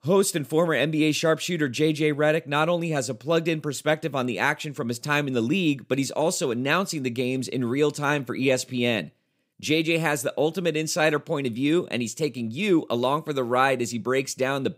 Host and former NBA sharpshooter JJ Reddick not only has a plugged in perspective on the action from his time in the league, but he's also announcing the games in real time for ESPN. JJ has the ultimate insider point of view, and he's taking you along for the ride as he breaks down the